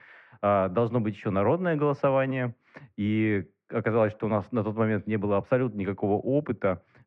а, должно быть еще народное голосование. И Оказалось, что у нас на тот момент не было абсолютно никакого опыта